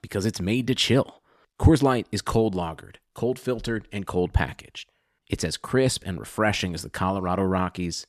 because it's made to chill. Coors Light is cold lagered, cold filtered, and cold packaged. It's as crisp and refreshing as the Colorado Rockies.